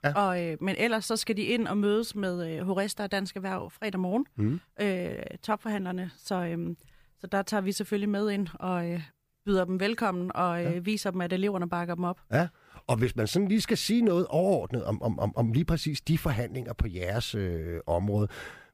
og, men ellers så skal de ind og mødes med uh, Horesta og Dansk Erhverv fredag morgen, mm. uh, topforhandlerne, så, um, så der tager vi selvfølgelig med ind og uh, byder dem velkommen og ja. uh, viser dem, at eleverne bakker dem op. Ja. Og hvis man sådan lige skal sige noget overordnet om, om, om, om lige præcis de forhandlinger på jeres øh, område,